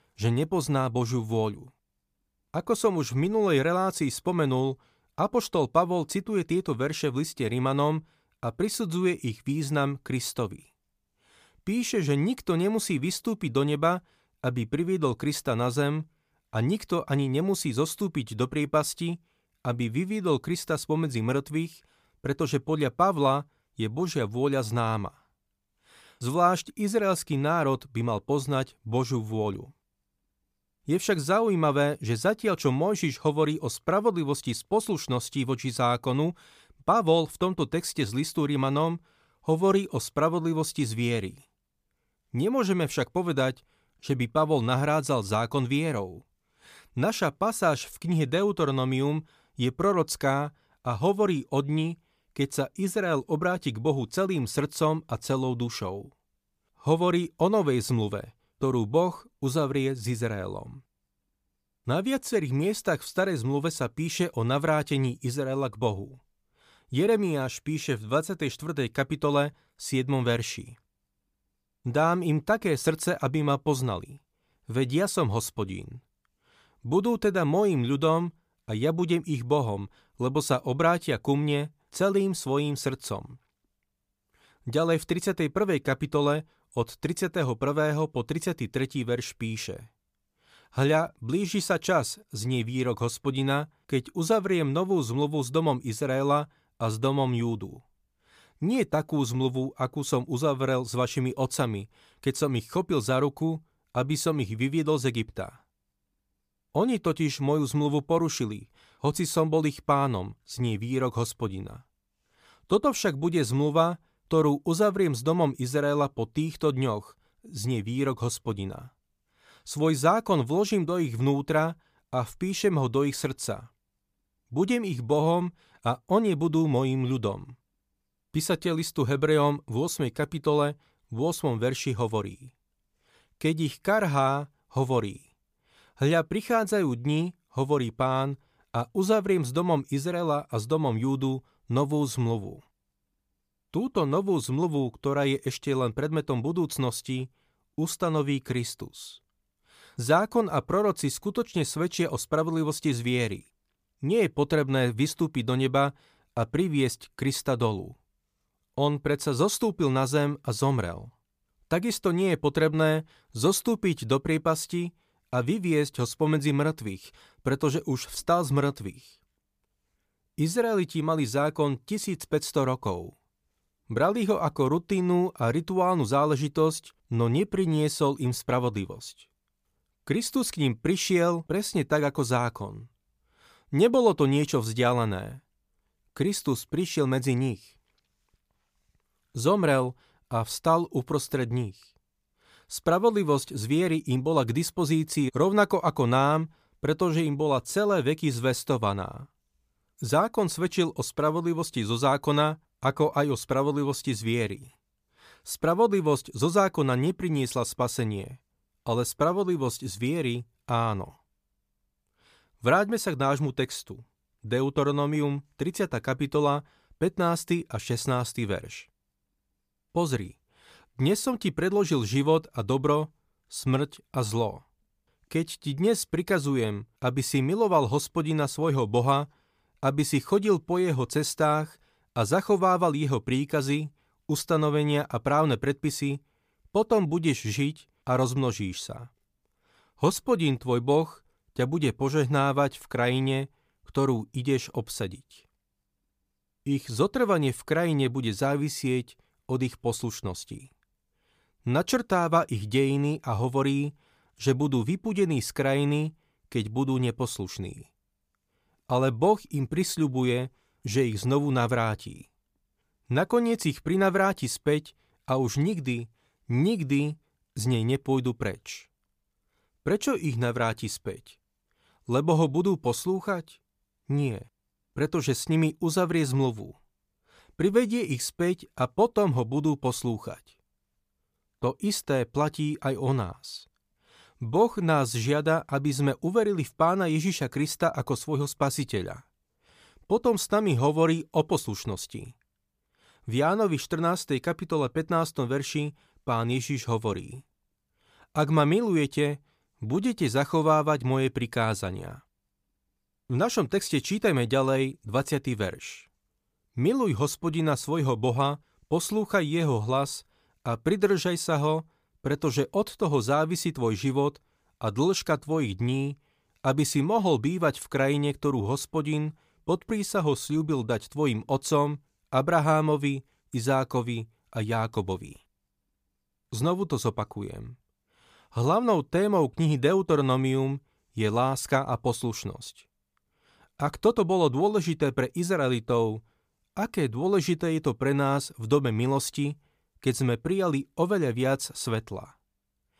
že nepozná Božú vôľu. Ako som už v minulej relácii spomenul, apoštol Pavol cituje tieto verše v liste Rimanom a prisudzuje ich význam Kristovi. Píše, že nikto nemusí vystúpiť do neba, aby priviedol Krista na zem, a nikto ani nemusí zostúpiť do priepasti, aby vyviedol Krista spomedzi mŕtvych, pretože podľa Pavla je Božia vôľa známa. Zvlášť izraelský národ by mal poznať Božú vôľu. Je však zaujímavé, že zatiaľ, čo Mojžiš hovorí o spravodlivosti z poslušnosti voči zákonu, Pavol v tomto texte z listu Rimanom hovorí o spravodlivosti z viery. Nemôžeme však povedať, že by Pavol nahrádzal zákon vierou. Naša pasáž v knihe Deuteronomium je prorocká a hovorí o dni, keď sa Izrael obráti k Bohu celým srdcom a celou dušou. Hovorí o novej zmluve, ktorú Boh uzavrie s Izraelom. Na viacerých miestach v starej zmluve sa píše o navrátení Izraela k Bohu. Jeremiáš píše v 24. kapitole 7. verši: Dám im také srdce, aby ma poznali, veď ja som Hospodin. Budú teda mojim ľudom a ja budem ich Bohom, lebo sa obrátia ku mne celým svojim srdcom. Ďalej v 31. kapitole od 31. po 33. verš píše: Hľa, blíži sa čas, znie výrok hospodina, keď uzavriem novú zmluvu s domom Izraela a s domom Júdu. Nie takú zmluvu, akú som uzavrel s vašimi otcami, keď som ich chopil za ruku, aby som ich vyviedol z Egypta. Oni totiž moju zmluvu porušili, hoci som bol ich pánom, znie výrok hospodina. Toto však bude zmluva, ktorú uzavriem s domom Izraela po týchto dňoch, znie výrok hospodina. Svoj zákon vložím do ich vnútra a vpíšem ho do ich srdca. Budem ich Bohom a oni budú mojim ľudom. Písateľ listu Hebrejom v 8. kapitole v 8. verši hovorí. Keď ich karhá, hovorí. Hľa prichádzajú dni, hovorí pán, a uzavriem s domom Izraela a s domom Júdu novú zmluvu. Túto novú zmluvu, ktorá je ešte len predmetom budúcnosti, ustanoví Kristus. Zákon a proroci skutočne svedčia o spravodlivosti zviery. Nie je potrebné vystúpiť do neba a priviesť Krista dolu. On predsa zostúpil na zem a zomrel. Takisto nie je potrebné zostúpiť do priepasti a vyviesť ho spomedzi mŕtvych, pretože už vstal z mŕtvych. Izraeliti mali zákon 1500 rokov, Brali ho ako rutinu a rituálnu záležitosť, no nepriniesol im spravodlivosť. Kristus k ním prišiel presne tak ako zákon. Nebolo to niečo vzdialené. Kristus prišiel medzi nich. Zomrel a vstal uprostred nich. Spravodlivosť z viery im bola k dispozícii rovnako ako nám, pretože im bola celé veky zvestovaná. Zákon svedčil o spravodlivosti zo zákona, ako aj o spravodlivosti zviery. Spravodlivosť zo zákona nepriniesla spasenie, ale spravodlivosť zviery áno. Vráťme sa k nášmu textu. Deuteronomium 30. kapitola 15. a 16. verš. Pozri, dnes som ti predložil život a dobro, smrť a zlo. Keď ti dnes prikazujem, aby si miloval hospodina svojho Boha, aby si chodil po jeho cestách, a zachovával jeho príkazy, ustanovenia a právne predpisy, potom budeš žiť a rozmnožíš sa. Hospodin tvoj Boh ťa bude požehnávať v krajine, ktorú ideš obsadiť. Ich zotrvanie v krajine bude závisieť od ich poslušnosti. Načrtáva ich dejiny a hovorí, že budú vypudení z krajiny, keď budú neposlušní. Ale Boh im prisľubuje, že ich znovu navráti. Nakoniec ich prinavráti späť a už nikdy, nikdy z nej nepôjdu preč. Prečo ich navráti späť? Lebo ho budú poslúchať? Nie, pretože s nimi uzavrie zmluvu. Privedie ich späť a potom ho budú poslúchať. To isté platí aj o nás. Boh nás žiada, aby sme uverili v pána Ježiša Krista ako svojho Spasiteľa. Potom s nami hovorí o poslušnosti. V Jánovi 14. kapitole 15. verši pán Ježiš hovorí Ak ma milujete, budete zachovávať moje prikázania. V našom texte čítajme ďalej 20. verš. Miluj hospodina svojho Boha, poslúchaj jeho hlas a pridržaj sa ho, pretože od toho závisí tvoj život a dlžka tvojich dní, aby si mohol bývať v krajine, ktorú hospodin, pod ho slúbil dať tvojim otcom, Abrahámovi, Izákovi a Jákobovi. Znovu to zopakujem. Hlavnou témou knihy Deuteronomium je láska a poslušnosť. Ak toto bolo dôležité pre Izraelitov, aké dôležité je to pre nás v dobe milosti, keď sme prijali oveľa viac svetla.